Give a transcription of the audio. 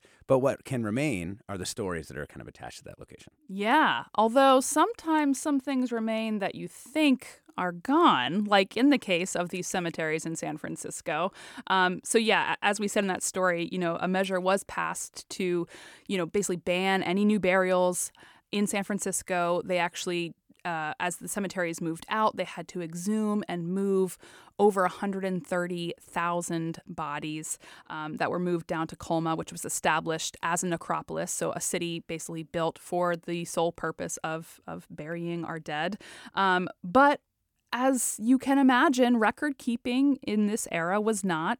But what can remain are the stories that are kind of attached to that location. Yeah. Although sometimes some things remain that you think are gone, like in the case of these cemeteries in San Francisco. Um, so, yeah, as we said in that story, you know, a measure was passed to, you know, basically ban any new burials in San Francisco. They actually uh, as the cemeteries moved out, they had to exhume and move over 130,000 bodies um, that were moved down to Colma, which was established as a necropolis. So, a city basically built for the sole purpose of, of burying our dead. Um, but as you can imagine, record keeping in this era was not.